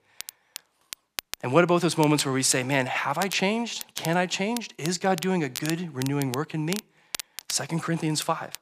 And what about those moments where we say, man, have I changed? Can I change? Is God doing a good, renewing work in me? 2 Corinthians 5.